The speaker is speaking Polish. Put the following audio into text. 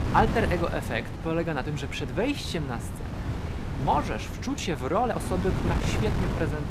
Alter-ego efekt polega na tym, że przed wejściem na scenę możesz wczuć się w rolę osoby, która świetnie